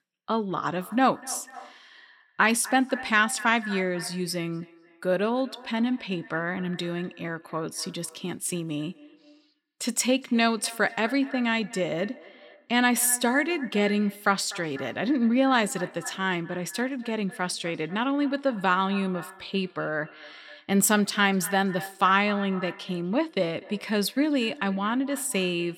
a lot of notes. I spent the past five years using good old pen and paper, and I'm doing air quotes, so you just can't see me. To take notes for everything I did. And I started getting frustrated. I didn't realize it at the time, but I started getting frustrated, not only with the volume of paper and sometimes then the filing that came with it, because really I wanted to